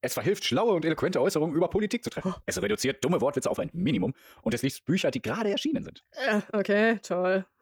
Es verhilft, schlaue und eloquente Äußerungen über Politik zu treffen. Oh. Es reduziert dumme Wortwitze auf ein Minimum. Und es liest Bücher, die gerade erschienen sind. Uh, okay, toll. Uh.